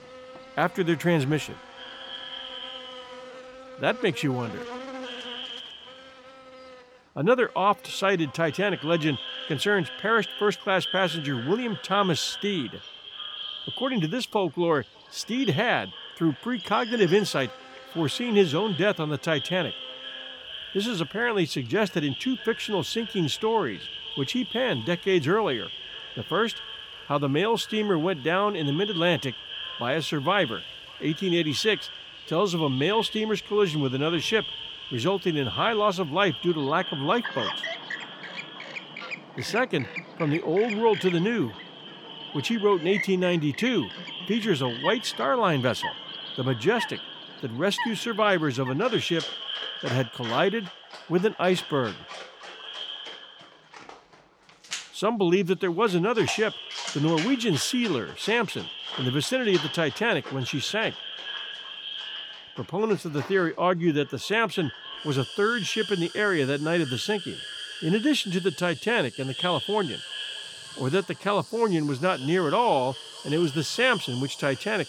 after their transmission that makes you wonder another oft-cited titanic legend concerns perished first-class passenger william thomas steed according to this folklore steed had through precognitive insight foreseen his own death on the titanic this is apparently suggested in two fictional sinking stories which he penned decades earlier the first, How the Mail Steamer Went Down in the Mid Atlantic by a Survivor, 1886, tells of a mail steamer's collision with another ship, resulting in high loss of life due to lack of lifeboats. The second, From the Old World to the New, which he wrote in 1892, features a white Starline vessel, the Majestic, that rescues survivors of another ship that had collided with an iceberg. Some believe that there was another ship, the Norwegian sealer Samson, in the vicinity of the Titanic when she sank. Proponents of the theory argue that the Samson was a third ship in the area that night of the sinking, in addition to the Titanic and the Californian, or that the Californian was not near at all and it was the Samson which Titanic